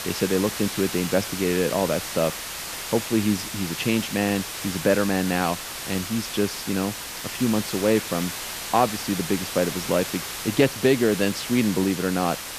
They said they looked into it, they investigated it, all that stuff. Hopefully, he's, he's a changed man. He's a better man now. And he's just, you know, a few months away from obviously the biggest fight of his life. It, it gets bigger than Sweden, believe it or not.